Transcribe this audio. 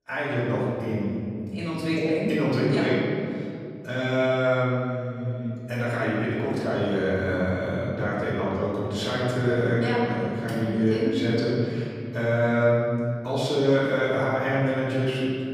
eigenlijk nog in. In ontwikkeling. On, in ontwikkeling. Ja. Um, en dan ga je binnenkort. Ga je, uh, uh, daar het een en ander ook op de site. Uh, gaan, ja. uh, gaan jullie uh, zetten. Um, als uh, uh, HR-managers.